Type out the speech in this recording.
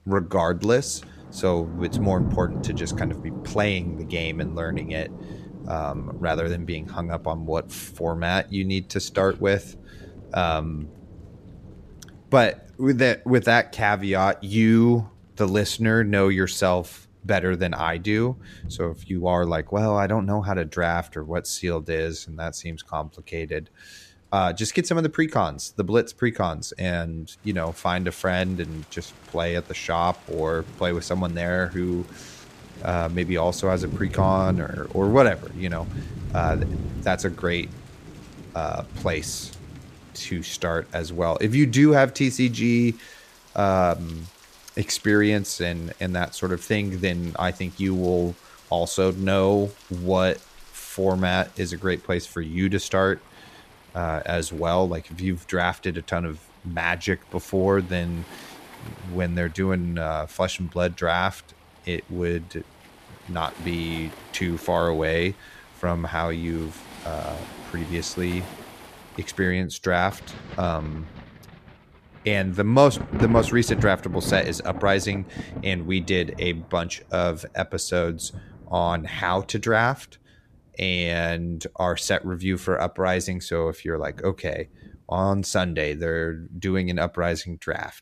regardless. So it's more important to just kind of be playing the game and learning it um, rather than being hung up on what format you need to start with. Um, but with that with that caveat, you, the listener, know yourself better than I do. So if you are like, well, I don't know how to draft or what sealed is, and that seems complicated. Uh, just get some of the precons the blitz precons and you know find a friend and just play at the shop or play with someone there who uh, maybe also has a precon or or whatever you know uh, that's a great uh, place to start as well. if you do have TCG um, experience and, and that sort of thing then I think you will also know what format is a great place for you to start. Uh, as well. like if you've drafted a ton of magic before, then when they're doing uh, flesh and blood draft, it would not be too far away from how you've uh, previously experienced draft. Um, and the most the most recent draftable set is uprising and we did a bunch of episodes on how to draft and our set review for uprising so if you're like okay on sunday they're doing an uprising